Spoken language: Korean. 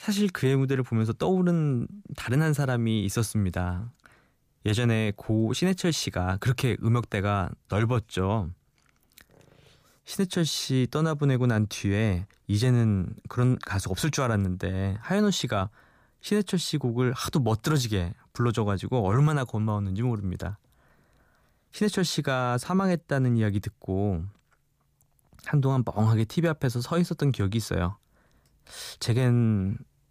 사실 그의 무대를 보면서 떠오른 다른 한 사람이 있었습니다. 예전에 고 신해철 씨가 그렇게 음역대가 넓었죠. 신해철 씨 떠나 보내고 난 뒤에 이제는 그런 가수 없을 줄 알았는데 하연우 씨가 신해철 씨 곡을 하도 멋들어지게 불러줘가지고 얼마나 고마웠는지 모릅니다. 신해철 씨가 사망했다는 이야기 듣고 한동안 멍하게 TV 앞에서 서 있었던 기억이 있어요. 제겐